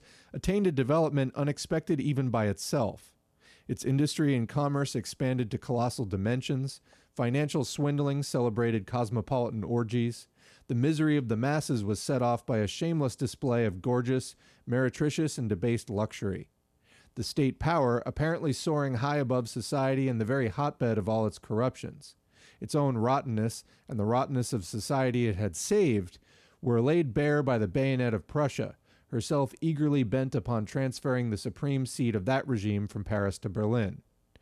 attained a development unexpected even by itself. Its industry and commerce expanded to colossal dimensions, financial swindling celebrated cosmopolitan orgies. The misery of the masses was set off by a shameless display of gorgeous, meretricious, and debased luxury. The State power, apparently soaring high above society and the very hotbed of all its corruptions, its own rottenness and the rottenness of society it had saved were laid bare by the bayonet of Prussia, herself eagerly bent upon transferring the supreme seat of that regime from Paris to Berlin.